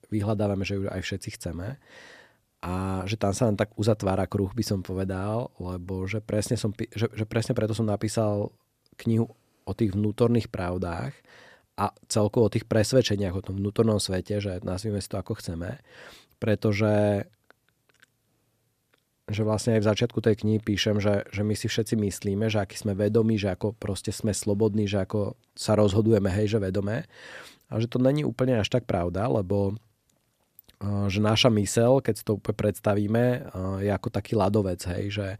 vyhľadávame, že ju aj všetci chceme a že tam sa nám tak uzatvára kruh, by som povedal, lebo že presne, som, že presne preto som napísal knihu o tých vnútorných pravdách a celkovo o tých presvedčeniach o tom vnútornom svete, že nazvime si to ako chceme, pretože že vlastne aj v začiatku tej knihy píšem, že, že my si všetci myslíme, že aký sme vedomí, že ako proste sme slobodní, že ako sa rozhodujeme hej, že vedome, ale že to není úplne až tak pravda, lebo že náša mysel, keď si to úplne predstavíme, je ako taký ladovec, hej, že,